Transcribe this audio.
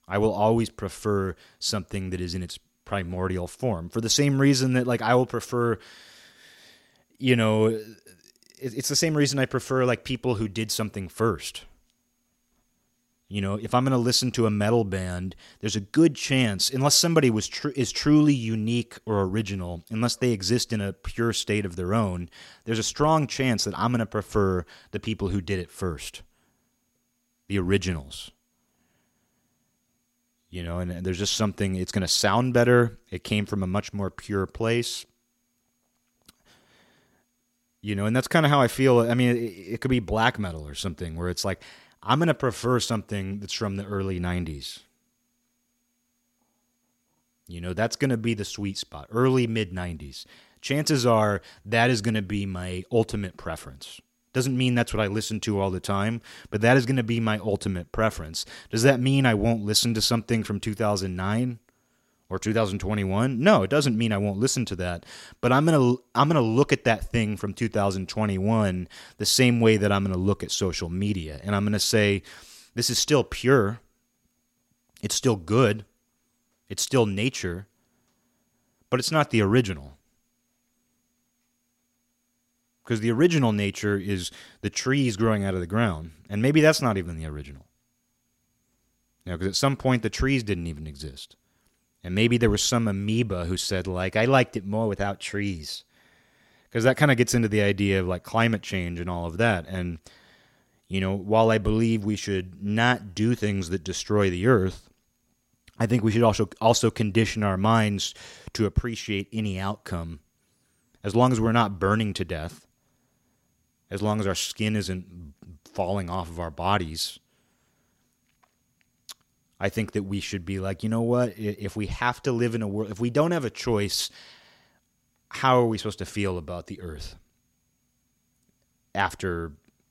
i will always prefer something that is in its primordial form for the same reason that like i will prefer you know it's the same reason i prefer like people who did something first you know if i'm going to listen to a metal band there's a good chance unless somebody was tr- is truly unique or original unless they exist in a pure state of their own there's a strong chance that i'm going to prefer the people who did it first the originals you know and, and there's just something it's going to sound better it came from a much more pure place You know, and that's kind of how I feel. I mean, it could be black metal or something where it's like, I'm going to prefer something that's from the early 90s. You know, that's going to be the sweet spot, early, mid 90s. Chances are that is going to be my ultimate preference. Doesn't mean that's what I listen to all the time, but that is going to be my ultimate preference. Does that mean I won't listen to something from 2009? Or 2021. No, it doesn't mean I won't listen to that. But I'm gonna I'm gonna look at that thing from 2021 the same way that I'm gonna look at social media, and I'm gonna say, this is still pure. It's still good. It's still nature. But it's not the original. Because the original nature is the trees growing out of the ground, and maybe that's not even the original. because you know, at some point the trees didn't even exist. And maybe there was some amoeba who said, "Like I liked it more without trees," because that kind of gets into the idea of like climate change and all of that. And you know, while I believe we should not do things that destroy the Earth, I think we should also also condition our minds to appreciate any outcome, as long as we're not burning to death. As long as our skin isn't falling off of our bodies. I think that we should be like, you know what, if we have to live in a world if we don't have a choice, how are we supposed to feel about the earth after